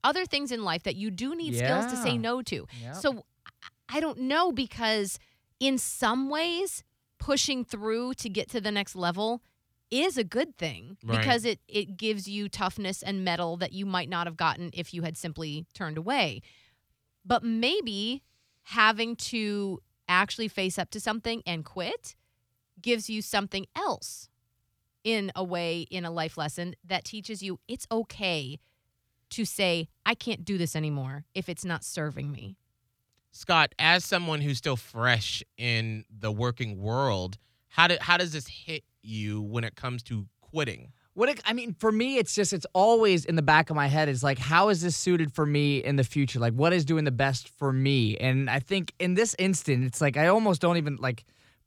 other things in life that you do need yeah. skills to say no to. Yep. So I don't know because in some ways pushing through to get to the next level is a good thing right. because it it gives you toughness and metal that you might not have gotten if you had simply turned away. But maybe having to actually face up to something and quit gives you something else in a way in a life lesson that teaches you it's okay to say I can't do this anymore if it's not serving me. Scott, as someone who's still fresh in the working world, how do, how does this hit you when it comes to quitting? What it, I mean for me, it's just it's always in the back of my head is like, how is this suited for me in the future? Like, what is doing the best for me? And I think in this instant, it's like I almost don't even like